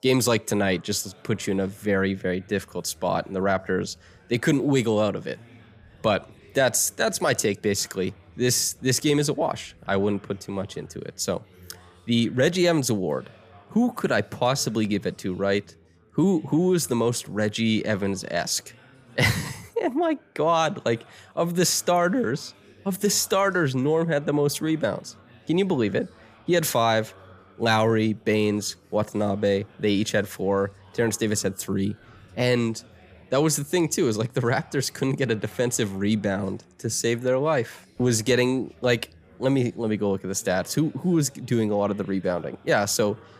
games like tonight just put you in a very very difficult spot and the raptors they couldn't wiggle out of it but that's that's my take basically this this game is a wash i wouldn't put too much into it so the reggie evans award who could i possibly give it to right who who is the most reggie evans-esque my god like of the starters of the starters norm had the most rebounds can you believe it he had five lowry baines watanabe they each had four terrence davis had three and that was the thing too is like the raptors couldn't get a defensive rebound to save their life was getting like let me let me go look at the stats who, who was doing a lot of the rebounding yeah so